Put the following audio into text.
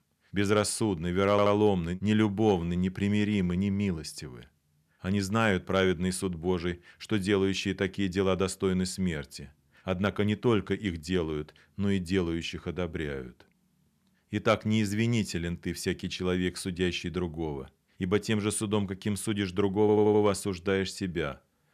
безрассудны, вероломны, нелюбовны, непримиримы, немилостивы. Они знают, праведный суд Божий, что делающие такие дела достойны смерти, однако не только их делают, но и делающих одобряют». Итак, неизвинителен ты, всякий человек, судящий другого, ибо тем же Судом, каким судишь другого, осуждаешь себя,